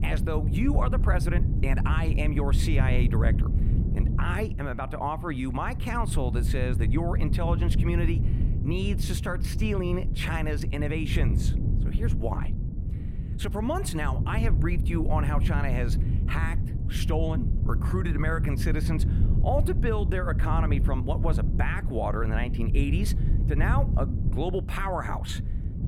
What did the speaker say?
as though you are the president and I am your CIA director. And I am about to offer you my counsel that says that your intelligence community needs to start stealing China's innovations. So here's why. So, for months now, I have briefed you on how China has hacked, stolen, recruited American citizens, all to build their economy from what was a backwater in the 1980s to now a global powerhouse.